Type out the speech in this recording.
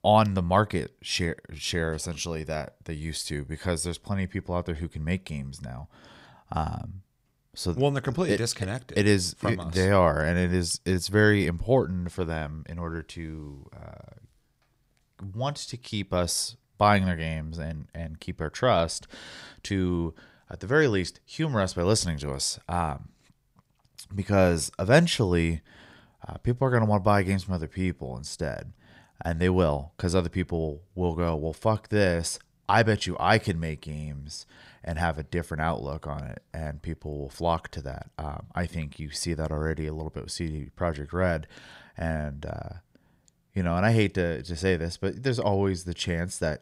uh, uh on the market share, share essentially that they used to because there's plenty of people out there who can make games now um so well, and they're completely it, disconnected. It, it is from it, us. they are, and it is it's very important for them in order to uh, want to keep us buying their games and and keep our trust to at the very least humor us by listening to us, um, because eventually uh, people are going to want to buy games from other people instead, and they will because other people will go well fuck this i bet you i can make games and have a different outlook on it and people will flock to that um, i think you see that already a little bit with cd project red and uh, you know and i hate to, to say this but there's always the chance that